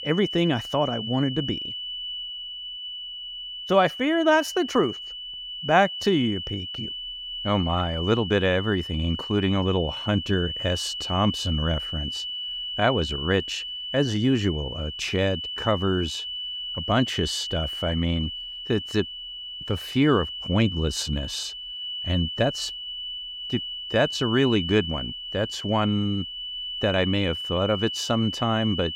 everything I thought I wanted to be. So I fear that's the truth. Back to you, PQ. Oh my, a little bit of everything, including a little Hunter S. Thompson reference. That was rich. As usual, uh, Chad covers a bunch of stuff. I mean, the, the, the fear of pointlessness, and that's that's a really good one. That's one that I may have thought of it sometime, but